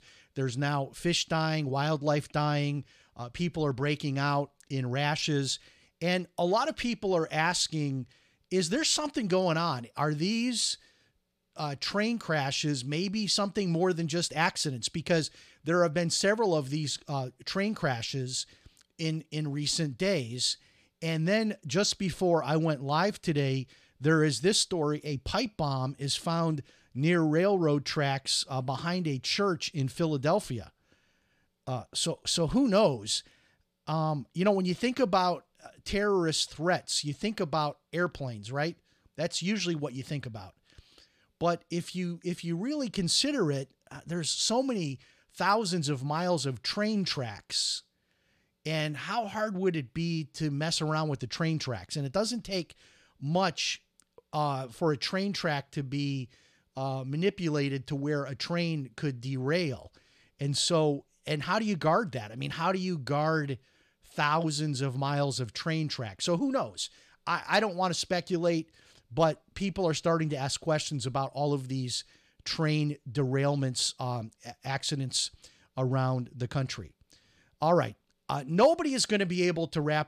there's now fish dying wildlife dying uh, people are breaking out in rashes and a lot of people are asking is there something going on are these uh, train crashes maybe something more than just accidents because there have been several of these uh, train crashes in in recent days and then, just before I went live today, there is this story: a pipe bomb is found near railroad tracks uh, behind a church in Philadelphia. Uh, so, so who knows? Um, you know, when you think about uh, terrorist threats, you think about airplanes, right? That's usually what you think about. But if you if you really consider it, uh, there's so many thousands of miles of train tracks and how hard would it be to mess around with the train tracks and it doesn't take much uh, for a train track to be uh, manipulated to where a train could derail and so and how do you guard that i mean how do you guard thousands of miles of train tracks so who knows I, I don't want to speculate but people are starting to ask questions about all of these train derailments um, accidents around the country all right uh, nobody is going to be able to wrap